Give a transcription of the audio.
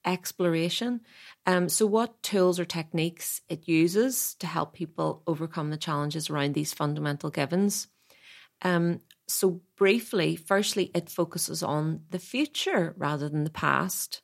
Exploration. Um, so what tools or techniques it uses to help people overcome the challenges around these fundamental givens. Um so, briefly, firstly, it focuses on the future rather than the past.